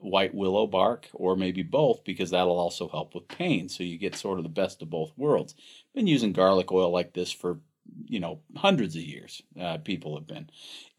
white willow bark or maybe both because that'll also help with pain so you get sort of the best of both worlds been using garlic oil like this for you know, hundreds of years uh, people have been.